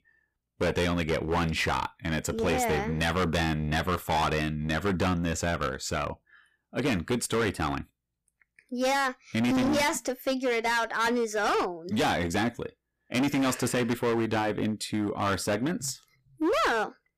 But they only get one shot, and it's a place yeah. they've never been, never fought in, never done this ever. So, again, good storytelling. Yeah. Anything he has to figure it out on his own. Yeah, exactly. Anything else to say before we dive into our segments? No.